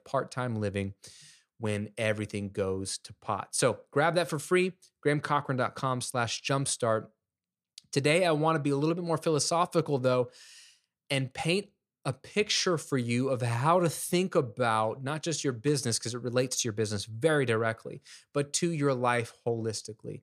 part time living. When everything goes to pot. So grab that for free, grahamcochran.com slash jumpstart. Today, I wanna to be a little bit more philosophical though, and paint a picture for you of how to think about not just your business, because it relates to your business very directly, but to your life holistically.